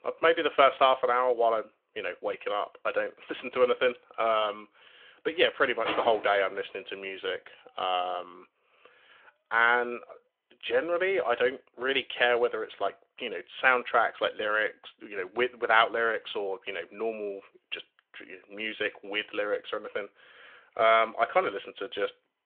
maybe the first half an hour while I'm you know waking up, I don't listen to anything um but yeah, pretty much the whole day I'm listening to music um and generally i don't really care whether it's like you know soundtracks like lyrics you know with without lyrics or you know normal just music with lyrics or anything. um i kind of listen to just